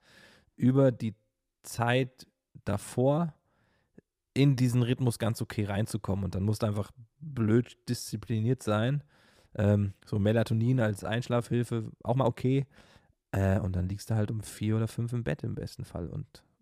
über die Zeit davor in diesen Rhythmus ganz okay reinzukommen. Und dann musst du einfach blöd diszipliniert sein. Ähm, so Melatonin als Einschlafhilfe auch mal okay. Äh, und dann liegst du halt um vier oder fünf im Bett im besten Fall und